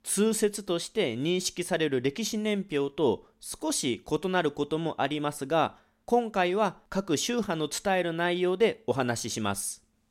通説として認識される歴史年表と少し異なることもありますが、今回は各宗派の伝える内容でお話しします